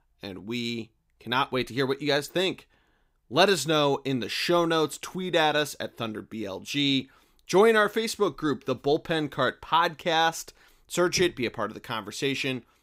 and we. Cannot wait to hear what you guys think. Let us know in the show notes. Tweet at us at ThunderBLG. Join our Facebook group, the Bullpen Cart Podcast. Search it, be a part of the conversation.